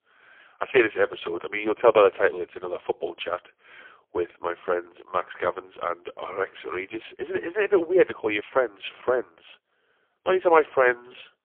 I say this episode. I mean you'll tell by the title it's another football chat. With my friends Max Gavins and Rex Regis. Isn't it? Isn't it a bit weird to call your friends friends? Well, these are my friends.